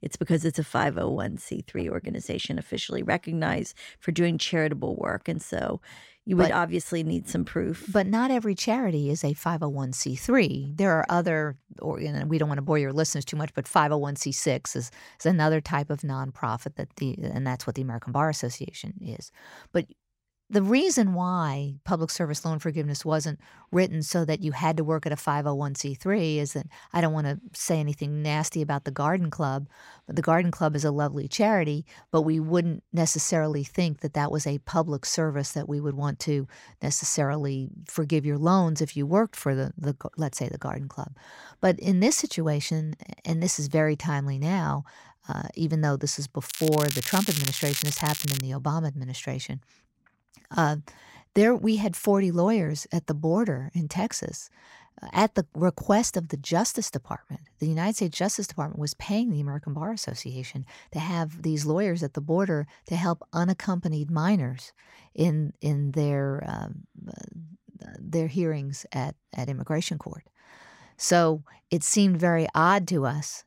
it's because it's a five hundred one c three organization officially recognized for doing charitable work, and so you would but, obviously need some proof but not every charity is a 501c3 there are other or, you know, we don't want to bore your listeners too much but 501c6 is, is another type of nonprofit that the and that's what the american bar association is but the reason why public service loan forgiveness wasn't written so that you had to work at a 501c3 is that I don't want to say anything nasty about the Garden Club, but the Garden Club is a lovely charity, but we wouldn't necessarily think that that was a public service that we would want to necessarily forgive your loans if you worked for the, the let's say, the Garden Club. But in this situation, and this is very timely now, uh, even though this is before the Trump administration, this happened in the Obama administration. Uh, there we had forty lawyers at the border in Texas, at the request of the Justice Department. The United States Justice Department was paying the American Bar Association to have these lawyers at the border to help unaccompanied minors in in their um, uh, their hearings at, at immigration court. So it seemed very odd to us